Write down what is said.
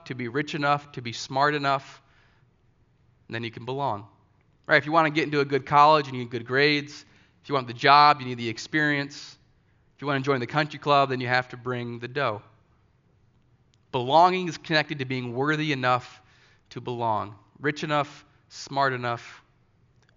to be rich enough to be smart enough and then you can belong right if you want to get into a good college you need good grades if you want the job you need the experience if you want to join the country club then you have to bring the dough belonging is connected to being worthy enough to belong rich enough smart enough